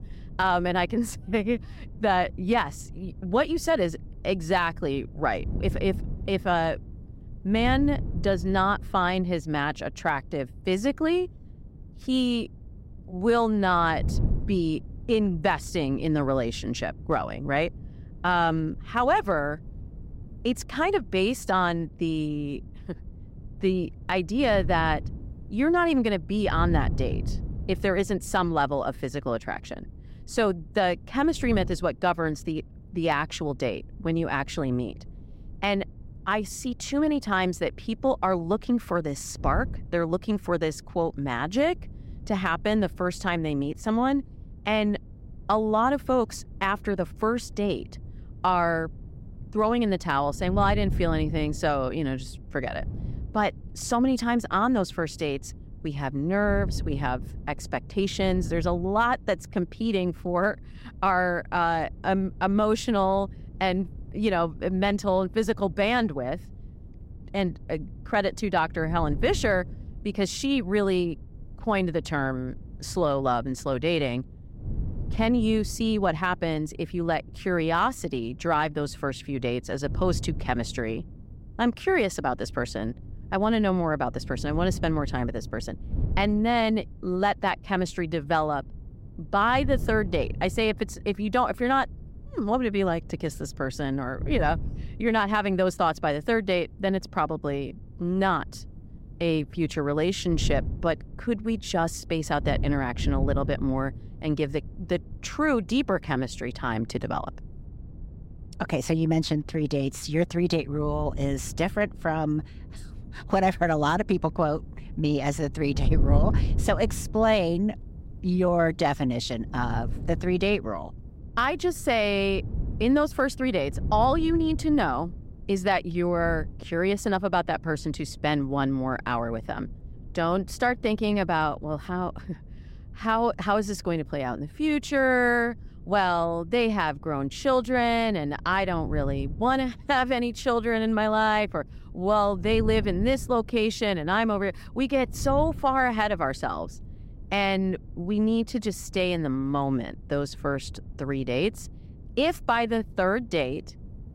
um and i can say that yes what you said is exactly right if if if a man does not find his match attractive physically he will not be investing in the relationship growing right um however it's kind of based on the the idea that you're not even going to be on that date if there isn't some level of physical attraction so the chemistry myth is what governs the the actual date when you actually meet and i see too many times that people are looking for this spark they're looking for this quote magic to happen the first time they meet someone and a lot of folks after the first date are throwing in the towel saying well i didn't feel anything so you know just forget it but so many times on those first dates, we have nerves, we have expectations. There's a lot that's competing for our uh, um, emotional and you know mental and physical bandwidth. And a credit to Dr. Helen Fisher because she really coined the term "slow love" and "slow dating." Can you see what happens if you let curiosity drive those first few dates as opposed to chemistry? I'm curious about this person. I want to know more about this person. I want to spend more time with this person, and then let that chemistry develop. By the third date, I say if it's if you don't if you're not, what would it be like to kiss this person? Or you know, you're not having those thoughts by the third date, then it's probably not a future relationship. But could we just space out that interaction a little bit more and give the the true deeper chemistry time to develop? Okay, so you mentioned three dates. Your three date rule is different from what I've heard a lot of people quote me as a three-day rule. So explain your definition of the three-date rule. I just say in those first three dates, all you need to know is that you're curious enough about that person to spend one more hour with them. Don't start thinking about, well how how how is this going to play out in the future? Well, they have grown children and I don't really want to have any children in my life, or well, they live in this location and I'm over here. We get so far ahead of ourselves and we need to just stay in the moment those first three dates. If by the third date